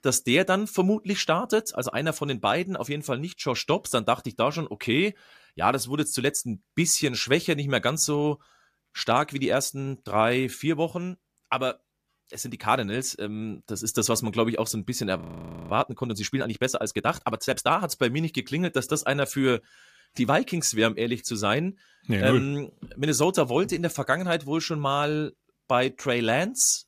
dass der dann vermutlich startet. Also einer von den beiden, auf jeden Fall nicht Josh Stopps. Dann dachte ich da schon, okay. Ja, das wurde zuletzt ein bisschen schwächer. Nicht mehr ganz so stark wie die ersten drei, vier Wochen. Aber. Es sind die Cardinals. Das ist das, was man, glaube ich, auch so ein bisschen erwarten konnte. Und sie spielen eigentlich besser als gedacht. Aber selbst da hat es bei mir nicht geklingelt, dass das einer für die Vikings wäre, um ehrlich zu sein. Ja, ähm, Minnesota wollte in der Vergangenheit wohl schon mal bei Trey Lance